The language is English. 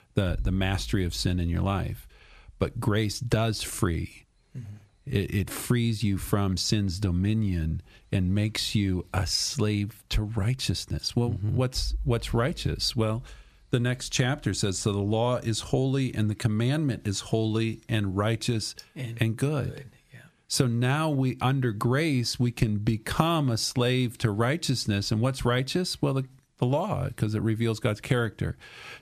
the, the mastery of sin in your life. But grace does free. It, it frees you from sin's dominion and makes you a slave to righteousness. Well, mm-hmm. what's what's righteous? Well, the next chapter says, so the law is holy and the commandment is holy and righteous and, and good. good. Yeah. So now we under grace, we can become a slave to righteousness. And what's righteous? Well, the, the law, because it reveals God's character.